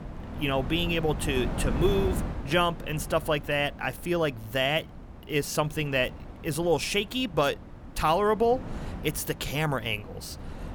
you know being able to to move jump and stuff like that i feel like that is something that is a little shaky but tolerable it's the camera angles